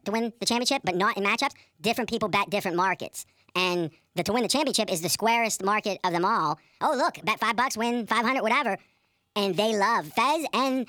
to win the championship, but not in matchups? Different people bet different markets, and the to win the championship is the squarest market of them all. Oh look, bet five bucks, win five hundred, whatever. And they love Fez, and